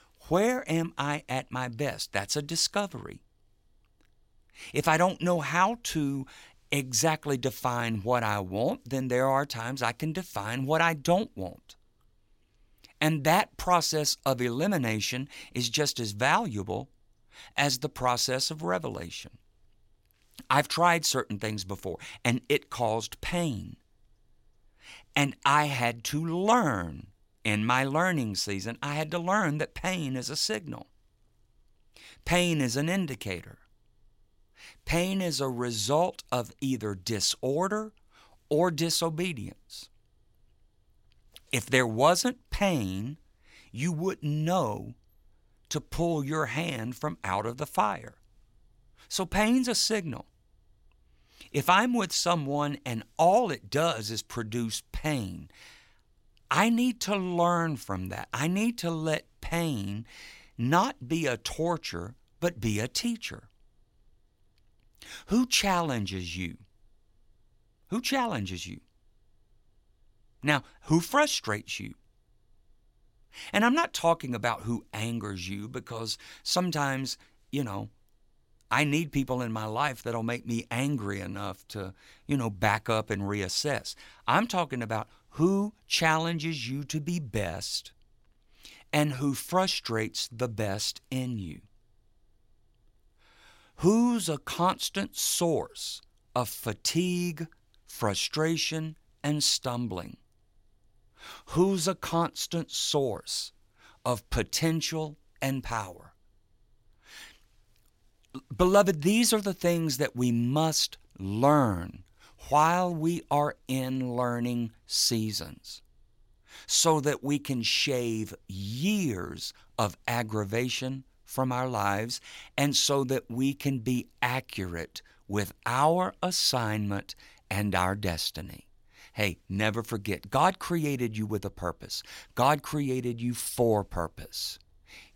where am i at my best that's a discovery if i don't know how to exactly define what i want then there are times i can define what i don't want and that process of elimination is just as valuable as the process of revelation. I've tried certain things before, and it caused pain. And I had to learn in my learning season. I had to learn that pain is a signal. Pain is an indicator. Pain is a result of either disorder or disobedience. If there wasn't pain, you wouldn't know. To pull your hand from out of the fire. So pain's a signal. If I'm with someone and all it does is produce pain, I need to learn from that. I need to let pain not be a torture, but be a teacher. Who challenges you? Who challenges you? Now, who frustrates you? And I'm not talking about who angers you because sometimes, you know, I need people in my life that'll make me angry enough to, you know, back up and reassess. I'm talking about who challenges you to be best and who frustrates the best in you. Who's a constant source of fatigue, frustration, and stumbling? Who's a constant source of potential and power? L- Beloved, these are the things that we must learn while we are in learning seasons so that we can shave years of aggravation from our lives and so that we can be accurate with our assignment and our destiny. Hey, never forget, God created you with a purpose. God created you for purpose.